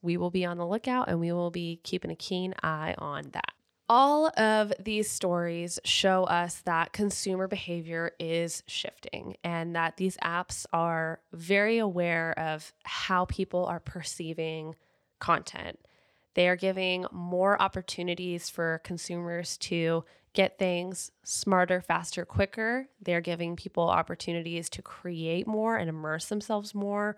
we will be on the lookout and we will be keeping a keen eye on that. All of these stories show us that consumer behavior is shifting and that these apps are very aware of how people are perceiving content. They are giving more opportunities for consumers to get things smarter, faster, quicker. They're giving people opportunities to create more and immerse themselves more